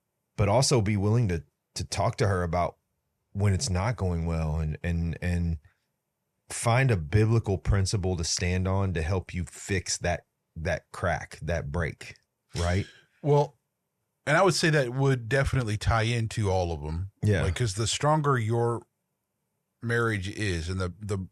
But also be willing to, to talk to her about when it's not going well and, and, and find a biblical principle to stand on, to help you fix that, that crack, that break, right? Well, and I would say that would definitely tie into all of them, yeah because like, the stronger your marriage is and the, the